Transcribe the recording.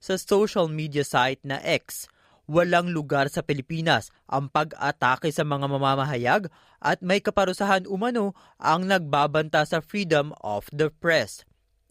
sa social media site na X, walang lugar sa Pilipinas ang pag-atake sa mga mamamahayag at may kaparusahan umano ang nagbabanta sa freedom of the press.